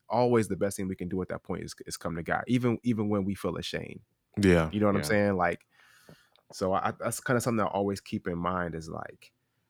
always the best thing we can do at that point is, is come to god even even when we feel ashamed yeah you know what yeah. i'm saying like so i that's kind of something i always keep in mind is like